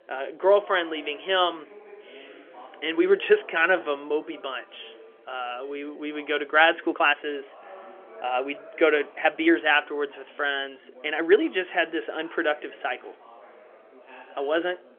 uh, girlfriend leaving him. And we were just kind of a mopey bunch. Uh, we, we would go to grad school classes, uh, we'd go to have beers afterwards with friends. And I really just had this unproductive cycle. I wasn't